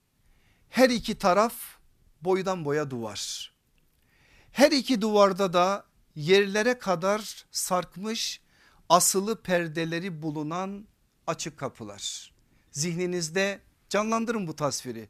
her iki taraf Boydan boya duvar. Her iki duvarda da yerlere kadar sarkmış asılı perdeleri bulunan açık kapılar. Zihninizde canlandırın bu tasviri.